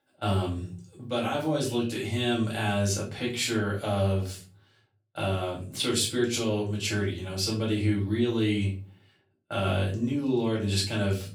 Um, but I've always looked at him as a picture of. Uh, sort of spiritual maturity, you know, somebody who really uh, knew the Lord and just kind of